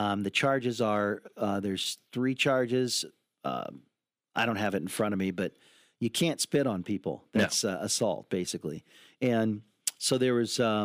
the charges are uh, there's three charges. Um, I don't have it in front of me, but you can't spit on people. That's no. uh, assault, basically. and so there was